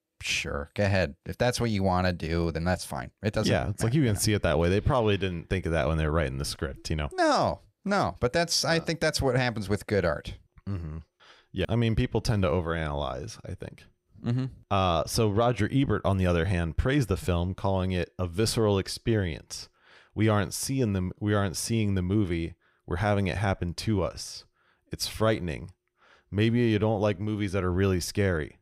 Sure, go ahead. If that's what you want to do, then that's fine. It doesn't. Yeah, it's matter, like you can you know. see it that way. They probably didn't think of that when they were writing the script, you know. No, no, but that's. Uh, I think that's what happens with good art. Mm-hmm. Yeah, I mean, people tend to overanalyze. I think. Mm-hmm. Uh, so Roger Ebert, on the other hand, praised the film, calling it a visceral experience. We aren't seeing them. we aren't seeing the movie. We're having it happen to us. It's frightening. Maybe you don't like movies that are really scary.